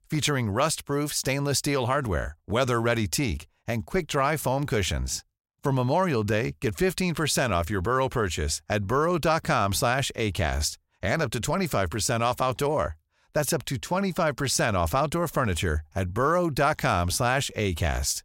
featuring rust-proof stainless steel hardware, weather-ready teak, and quick-dry foam cushions. For Memorial Day, get 15% off your Burrow purchase at burrow.com acast, and up to 25% off outdoor. That's up to 25% off outdoor furniture at burrow.com slash acast.